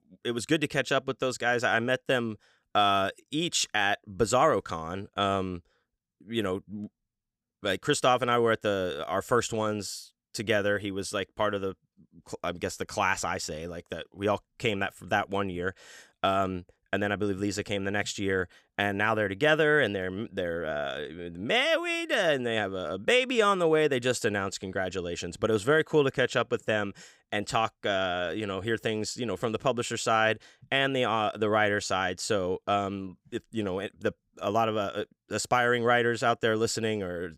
it was good to catch up with those guys i met them uh, each at bizarrocon um you know like christoph and i were at the our first ones together he was like part of the i guess the class i say like that we all came that for that one year um and then i believe lisa came the next year and now they're together and they're they're uh married and they have a baby on the way they just announced congratulations but it was very cool to catch up with them and talk uh you know hear things you know from the publisher side and the uh, the writer side so um if you know it, the a lot of uh, aspiring writers out there listening or